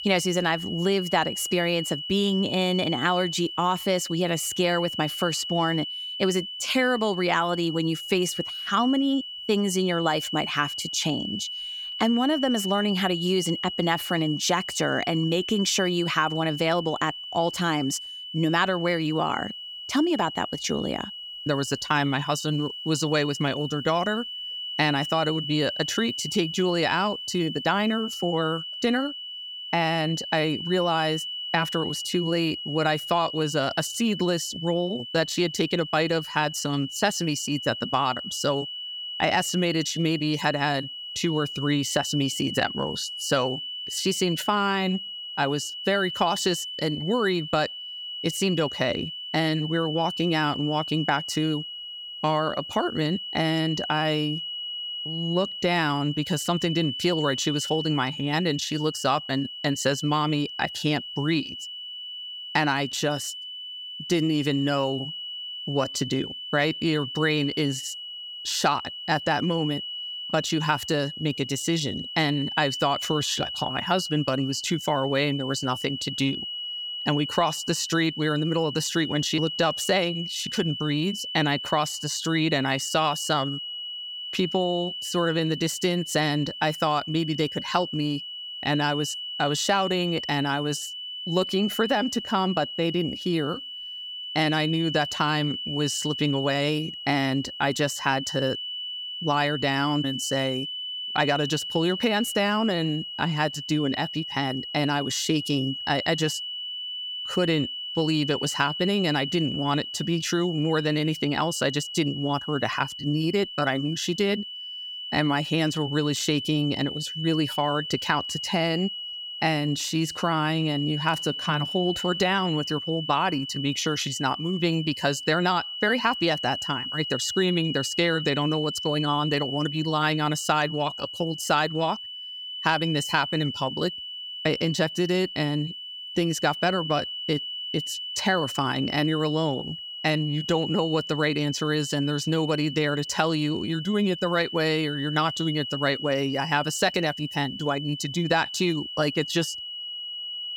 You know, Susan, I've lived that experience of being in an allergy office. We had a scare with my firstborn. It was a terrible reality when you faced with how many things in your life might have to change. And one of them is learning how to use an epinephrine injector and making sure you have one available at all times, no matter where you are. Tell me about that with Julia. There was a time my husband was away with my older daughter, and I thought it would be a, a treat to take Julia out to the diner for dinner. And I realized after it was too late, what I thought was a, a seedless roll that she had taken a bite of had some sesame seeds at the bottom. So I estimated she maybe had had two or three sesame seeds at most. So she seemed fine. I was very cautious and worried, but it seemed okay. And we were walking out and walking back to our apartment, and I looked down because something didn't feel right. She was holding my hand, and she looks up and, and says, "Mommy, I can't breathe." And I just didn't even know what to do, right? Your brain is shot at that moment, but you have to make a decision. And I thought, first, should I call my husband, but he was too far away, and there was nothing to do. And we crossed the street. We were in the middle of the street when she looked up, saying she couldn't breathe. And I crossed the street and I saw some people sort of in the distance, and I thought maybe they could help me. And I was I was shouting and I was looking for them to come, but they didn't hear. And I knew that time was slipping away, and I just had to lie her down and say, "I got to just pull your pants down." And I had to do an epipen, and I was shaking. I, I just couldn't believe it was happening and i didn't want it to be true more than anything else i just didn't want her to have to need it but i knew she did and my hands were really shaking and it was really hard to count to 10 and she's crying and you have to kind of hold her down with your whole body to make sure she's not moving because they're not very happy at that time right they're screaming they're scared they don't know what's going on they don't want to be lying on a sidewalk a cold sidewalk having this happen in public i injected it and things got better but it's terrifying and you're alone and you don't know what the right answer is and there's nobody there to tell you you're doing it the right way or you're not doing it the right way. I have a second EpiPen. Do I need to do that too? Like it's just